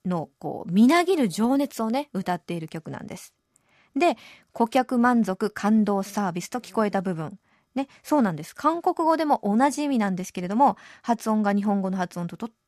のこうみなぎる情熱をね歌っている曲なんですで顧客満足感動サービスと聞こえた部分ねそうなんです韓国語でも同じ意味なんですけれども発音が日本語の発音とと